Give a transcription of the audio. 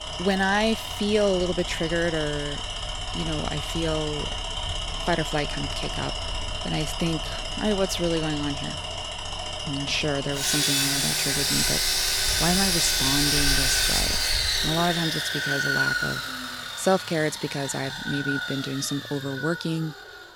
when I feel a little bit triggered or, you know, I feel fight or flight kind of kick up, then I think, all right, what's really going on here? I mean, sure, there was something here that triggered me, but why am I responding this way? And a lot of times it's because a lack of self-care. It's because I've maybe been doing some overworking,